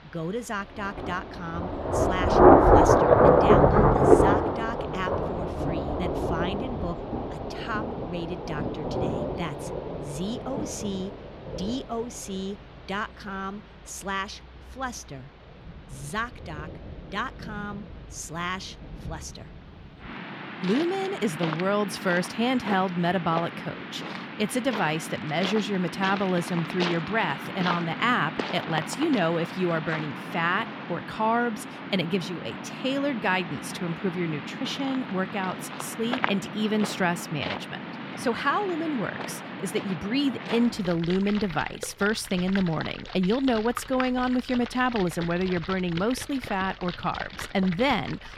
Go to ZocDoc.com slash Fluster and download the ZocDoc app for free. Then find and book a top-rated doctor today. That's Z-O-C-D-O-C dot slash Fluster. ZocDoc.com slash Fluster. Lumen is the world's first handheld metabolic coach. It's a device that measures your metabolism through your breath. And on the app, it lets you know if you are burning fat or carbs, and it gives you a tailored guidance to improve your nutrition, workouts, sleep, and even stress management. So, how Lumen works is that you breathe into the Lumen device first thing in the morning, and you'll know what's going on with your metabolism, whether you're burning mostly fat or carbs. And then